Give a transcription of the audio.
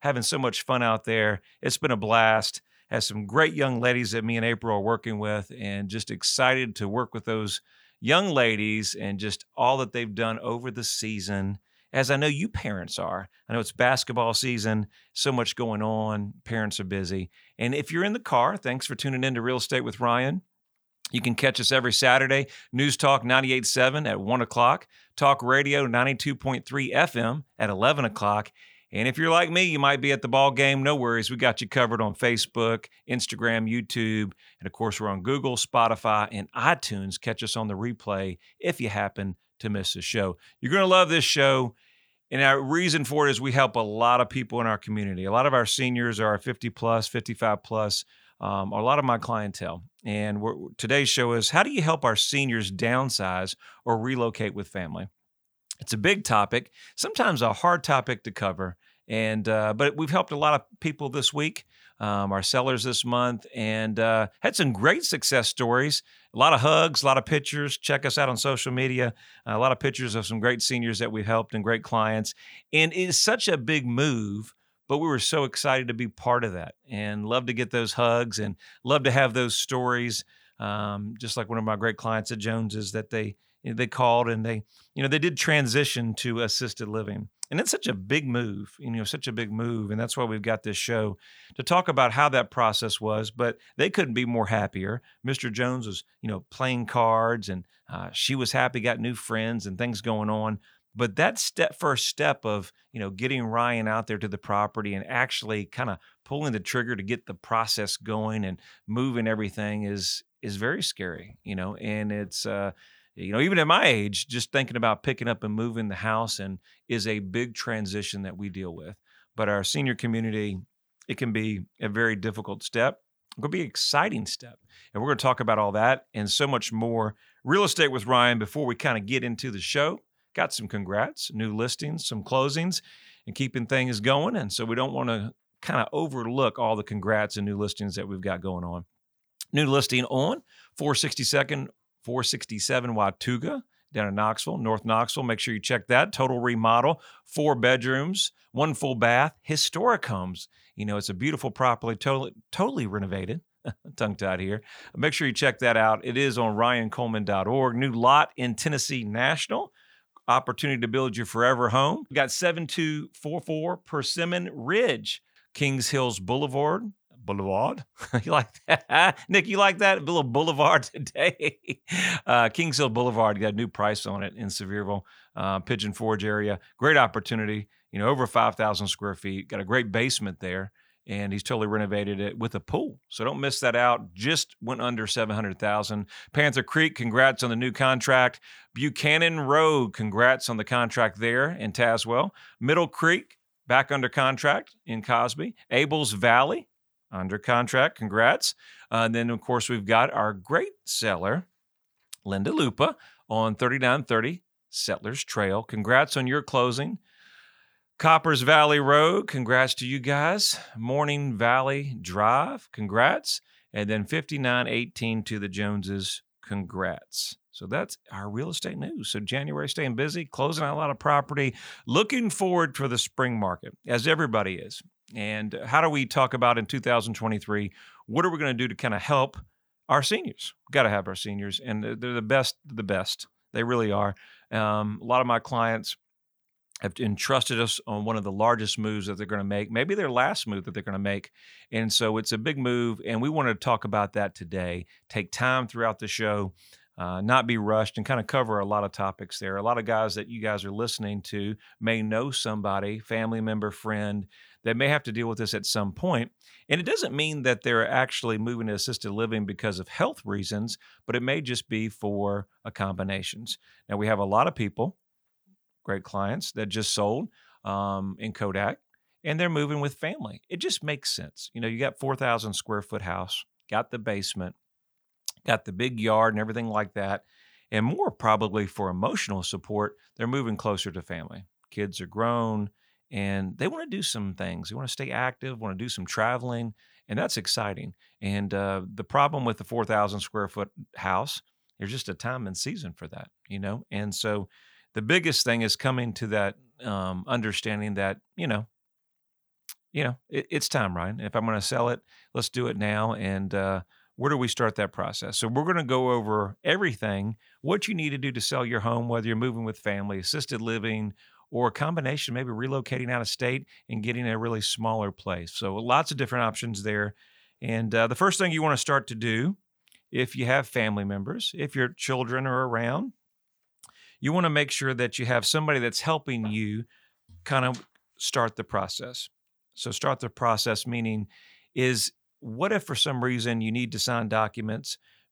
having so much fun out there. It's been a blast. Has some great young ladies that me and April are working with, and just excited to work with those young ladies and just all that they've done over the season. As I know, you parents are. I know it's basketball season, so much going on. Parents are busy. And if you're in the car, thanks for tuning in to Real Estate with Ryan. You can catch us every Saturday, News Talk 98.7 at 1 o'clock, Talk Radio 92.3 FM at 11 o'clock. And if you're like me, you might be at the ball game. No worries. We got you covered on Facebook, Instagram, YouTube. And of course, we're on Google, Spotify, and iTunes. Catch us on the replay if you happen to miss the show. You're going to love this show. And our reason for it is we help a lot of people in our community. A lot of our seniors are 50 plus, 55 plus. Um, A lot of my clientele, and today's show is how do you help our seniors downsize or relocate with family? It's a big topic, sometimes a hard topic to cover. And uh, but we've helped a lot of people this week, um, our sellers this month, and uh, had some great success stories. A lot of hugs, a lot of pictures. Check us out on social media. Uh, A lot of pictures of some great seniors that we've helped and great clients. And it is such a big move. But we were so excited to be part of that, and love to get those hugs, and love to have those stories. Um, just like one of my great clients at Jones's, that they you know, they called, and they, you know, they did transition to assisted living, and it's such a big move, you know, such a big move, and that's why we've got this show to talk about how that process was. But they couldn't be more happier. Mr. Jones was, you know, playing cards, and uh, she was happy, got new friends, and things going on. But that step first step of, you know, getting Ryan out there to the property and actually kind of pulling the trigger to get the process going and moving everything is is very scary, you know, and it's uh, you know, even at my age, just thinking about picking up and moving the house and is a big transition that we deal with. But our senior community, it can be a very difficult step. It could be an exciting step. And we're gonna talk about all that and so much more real estate with Ryan before we kind of get into the show. Got some congrats, new listings, some closings, and keeping things going. And so we don't want to kind of overlook all the congrats and new listings that we've got going on. New listing on 462nd, 467 Watuga, down in Knoxville, North Knoxville. Make sure you check that. Total remodel, four bedrooms, one full bath, historic homes. You know, it's a beautiful property, totally, totally renovated, tongue-tied here. Make sure you check that out. It is on RyanColeman.org, new lot in Tennessee National opportunity to build your forever home. we got 7244 Persimmon Ridge, Kings Hills Boulevard. Boulevard? you like that? Huh? Nick, you like that? A little boulevard today. Uh, Kings Hill Boulevard, you got a new price on it in Sevierville, uh, Pigeon Forge area. Great opportunity, you know, over 5,000 square feet. Got a great basement there and he's totally renovated it with a pool so don't miss that out just went under 700000 panther creek congrats on the new contract buchanan road congrats on the contract there in Taswell. middle creek back under contract in cosby abels valley under contract congrats uh, and then of course we've got our great seller linda lupa on 3930 settler's trail congrats on your closing Coppers Valley Road, congrats to you guys. Morning Valley Drive, congrats. And then 5918 to the Joneses, congrats. So that's our real estate news. So January staying busy, closing out a lot of property, looking forward for the spring market, as everybody is. And how do we talk about in 2023? What are we going to do to kind of help our seniors? We gotta have our seniors. And they're the best, the best. They really are. Um, a lot of my clients. Have entrusted us on one of the largest moves that they're going to make, maybe their last move that they're going to make. And so it's a big move. And we want to talk about that today. Take time throughout the show, uh, not be rushed and kind of cover a lot of topics there. A lot of guys that you guys are listening to may know somebody, family member, friend, that may have to deal with this at some point. And it doesn't mean that they're actually moving to assisted living because of health reasons, but it may just be for a combinations. Now, we have a lot of people. Great clients that just sold um, in Kodak, and they're moving with family. It just makes sense, you know. You got four thousand square foot house, got the basement, got the big yard, and everything like that, and more probably for emotional support. They're moving closer to family. Kids are grown, and they want to do some things. They want to stay active. Want to do some traveling, and that's exciting. And uh, the problem with the four thousand square foot house, there's just a time and season for that, you know, and so the biggest thing is coming to that um, understanding that you know you know it, it's time ryan if i'm going to sell it let's do it now and uh, where do we start that process so we're going to go over everything what you need to do to sell your home whether you're moving with family assisted living or a combination maybe relocating out of state and getting a really smaller place so lots of different options there and uh, the first thing you want to start to do if you have family members if your children are around you want to make sure that you have somebody that's helping you kind of start the process. So start the process meaning is what if for some reason you need to sign documents,